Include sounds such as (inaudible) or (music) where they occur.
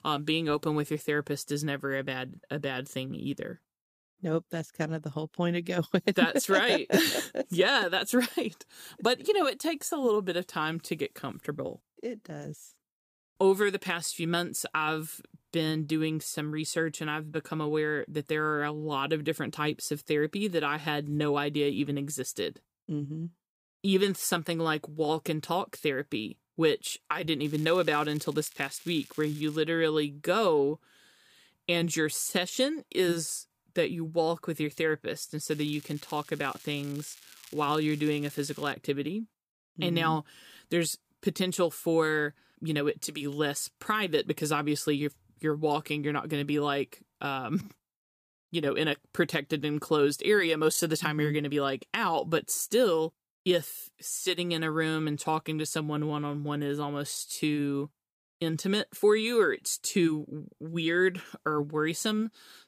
um, being open with your therapist is never a bad a bad thing either. Nope, that's kind of the whole point of going. (laughs) that's right. Yeah, that's right. But, you know, it takes a little bit of time to get comfortable. It does. Over the past few months, I've been doing some research and I've become aware that there are a lot of different types of therapy that I had no idea even existed. Mm-hmm. Even something like walk and talk therapy, which I didn't even know about until this past week, where you literally go and your session is. Mm-hmm that you walk with your therapist and so that you can talk about things while you're doing a physical activity. Mm-hmm. And now there's potential for, you know, it to be less private because obviously you're you're walking, you're not going to be like um you know in a protected enclosed area. Most of the time you're going to be like out, but still if sitting in a room and talking to someone one on one is almost too intimate for you or it's too weird or worrisome